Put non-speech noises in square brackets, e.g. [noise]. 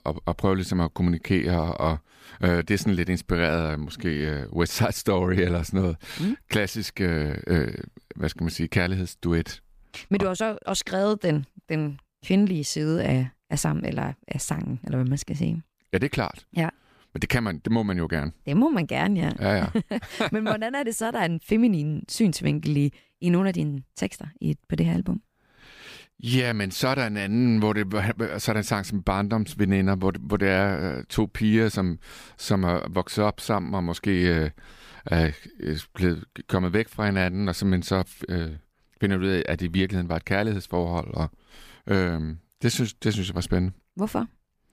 og, og prøver ligesom at kommunikere, og øh, det er sådan lidt inspireret af måske øh, West Side Story eller sådan noget. Mm. Klassisk, øh, hvad skal man sige, kærlighedsduet. Men du har så også skrevet den, den kvindelige side af af, sammen, eller af sangen, eller hvad man skal sige. Ja, det er klart. Ja. Men det, kan man, det må man jo gerne. Det må man gerne, ja. Ja, ja. [laughs] Men hvordan er det så, der er en feminin synsvinkel i, i nogle af dine tekster i på det her album? Ja, men så er der en anden, hvor det, sådan en sang som barndomsveninder, hvor det, hvor det, er to piger, som, som er vokset op sammen og måske øh, er blevet kommet væk fra hinanden, og så, men så øh, finder du ud af, at det i virkeligheden var et kærlighedsforhold. Og, øh, det, synes, det synes jeg var spændende. Hvorfor?